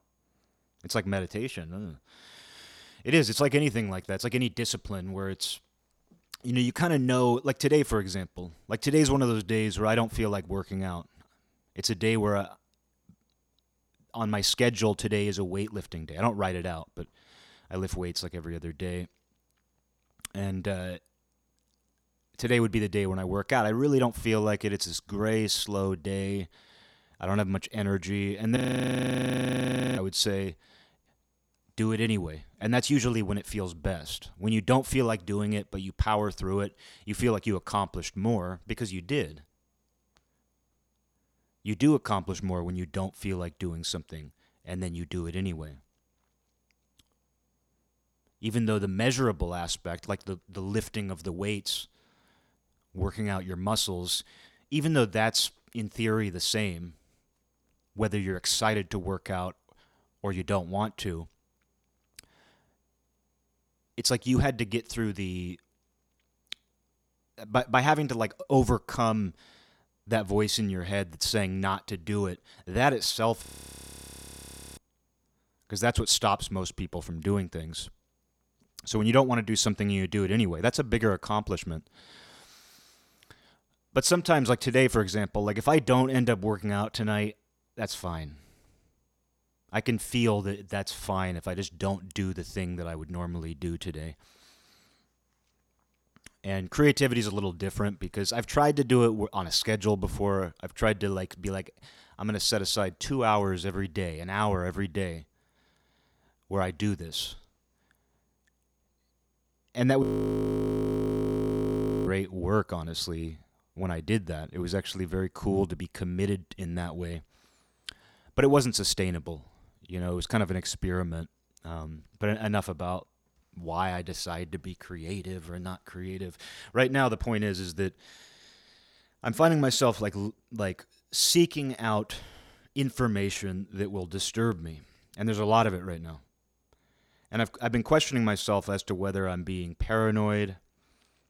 it's like meditation Ugh. it is it's like anything like that it's like any discipline where it's you know, you kind of know, like today, for example, like today's one of those days where I don't feel like working out. It's a day where I, on my schedule, today is a weightlifting day. I don't write it out, but I lift weights like every other day. And uh, today would be the day when I work out. I really don't feel like it. It's this gray, slow day. I don't have much energy. And there I would say, do it anyway. And that's usually when it feels best. When you don't feel like doing it, but you power through it, you feel like you accomplished more because you did. You do accomplish more when you don't feel like doing something and then you do it anyway. Even though the measurable aspect, like the, the lifting of the weights, working out your muscles, even though that's in theory the same, whether you're excited to work out or you don't want to it's like you had to get through the by, by having to like overcome that voice in your head that's saying not to do it that itself because that's what stops most people from doing things so when you don't want to do something you do it anyway that's a bigger accomplishment but sometimes like today for example like if i don't end up working out tonight that's fine I can feel that that's fine if I just don't do the thing that I would normally do today. And creativity is a little different because I've tried to do it on a schedule before. I've tried to like be like, I'm gonna set aside two hours every day, an hour every day, where I do this. And that was great work, honestly, when I did that. It was actually very cool to be committed in that way. But it wasn't sustainable you know it was kind of an experiment um, but enough about why i decide to be creative or not creative right now the point is is that i'm finding myself like, like seeking out information that will disturb me and there's a lot of it right now and I've, I've been questioning myself as to whether i'm being paranoid